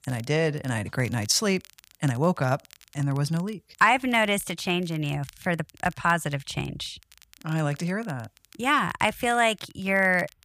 And I did. And I had a great night's sleep and I woke up and there was no leak. I've noticed a change in you for the, a positive change. I like to hear that. Yeah, I feel like your